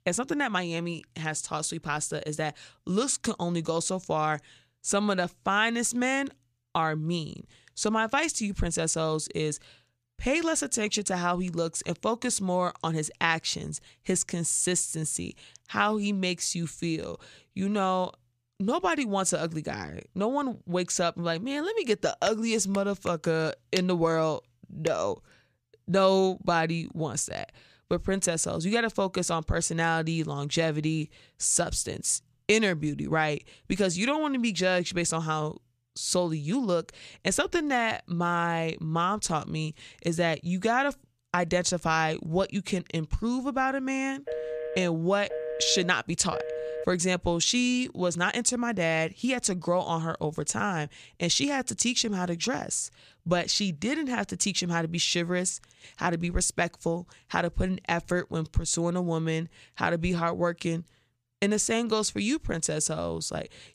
And something that Miami has taught Sweet Pasta is that looks can only go so far. Some of the finest men are mean. So, my advice to you, Princess O's, is pay less attention to how he looks and focus more on his actions, his consistency, how he makes you feel. You know, nobody wants an ugly guy. No one wakes up and be like, man, let me get the ugliest motherfucker in the world. No. Nobody wants that. But princess princesses, you got to focus on personality, longevity, substance, inner beauty, right? Because you don't want to be judged based on how Solely you look, and something that my mom taught me is that you got to identify what you can improve about a man and what should not be taught. For example, she was not into my dad, he had to grow on her over time, and she had to teach him how to dress, but she didn't have to teach him how to be chivalrous, how to be respectful, how to put an effort when pursuing a woman, how to be hardworking. And the same goes for you, Princess Hoes. Like,